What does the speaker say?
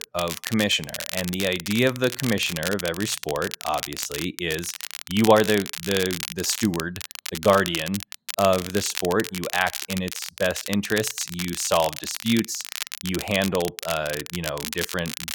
of commissioner, and the idea of the commissioner of every sport, obviously, is you are the the the steward. The guardian of the sport, you act in its best interests. You solve disputes. You handle, uh, you know, different